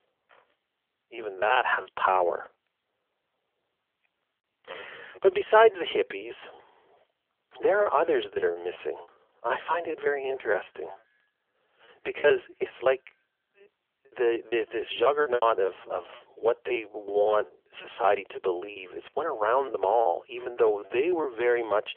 even that has power but besides the hippies there are others that are missing i find it very interesting because it's like the, the, this juggernaut of, of what they want society to believe is one around them all, even though they were very much